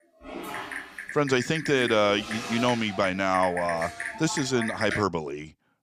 Friends, I think that uh, you, you know me by now. Uh, this isn't hyperbole.